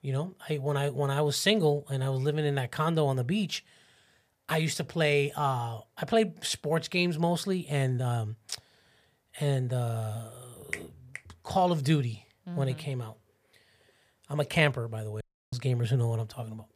You know? I when I when I was single and I was living in that condo on the beach, I used to play uh I played sports games mostly and um and uh Call of Duty, mm-hmm. when it came out. I'm a camper, by the way, those gamers who know what I'm talking about.